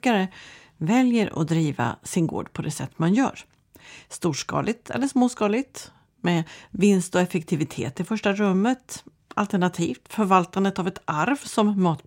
väljer att driva sin gård på det sätt man gör. Storskaligt eller småskaligt? Med vinst och effektivitet i första rummet? Alternativt förvaltandet av ett arv som